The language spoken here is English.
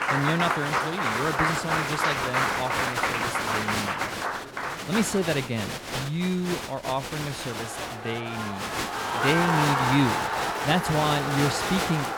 And you're not their employee. You're a business owner just like them offering a service they need. Let me say that again. You are offering a service they need. They need you. That's why you're speaking